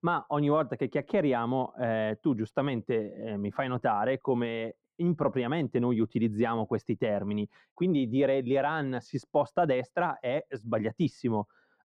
Ma ogni volta che chiacchieriamo, eh, tu giustamente eh, mi fai notare come impropriamente noi utilizziamo questi termini. Quindi dire l'Iran si sposta a destra è sbagliatissimo.